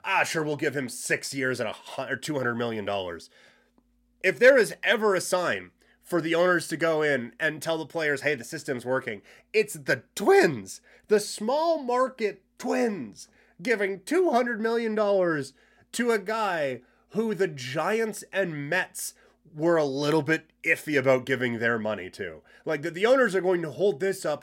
Ah, sure we'll give him six years at a hundred or two hundred million dollars. If there is ever a sign, for the owners to go in and tell the players, hey, the system's working. It's the Twins, the small market Twins, giving $200 million to a guy who the Giants and Mets were a little bit iffy about giving their money to. Like, the, the owners are going to hold this up